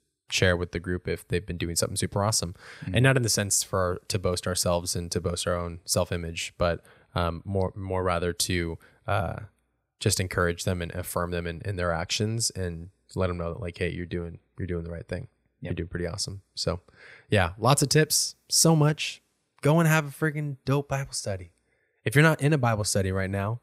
share with the group if they've been doing something super awesome mm-hmm. and not in the sense for to boast ourselves and to boast our own self image but um, more more rather to uh, just encourage them and affirm them in, in their actions and let them know that like hey you're doing you're doing the right thing yep. you are doing pretty awesome so yeah lots of tips so much go and have a freaking dope Bible study if you're not in a Bible study right now,